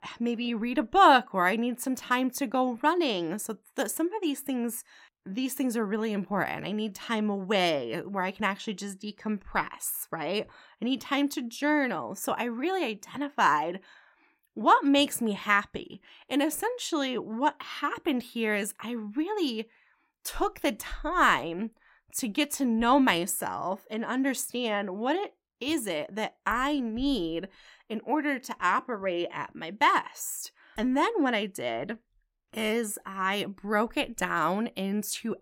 maybe read a book or I need some time to go running. So th- some of these things these things are really important. I need time away where I can actually just decompress, right? I need time to journal. So I really identified what makes me happy. And essentially, what happened here is I really took the time to get to know myself and understand what it is it that I need in order to operate at my best. And then what I did is I broke it down into